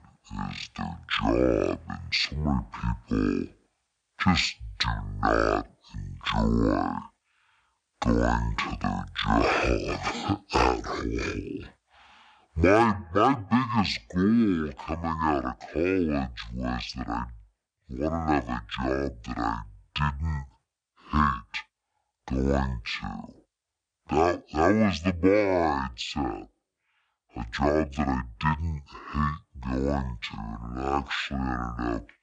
is their job. And so many people just do not enjoy going to their job at all. My, my biggest goal coming out of college was that I wanted to have a job that I didn't hate going to, that, that was the bar I had set a job that i didn't hate going to and it actually ended up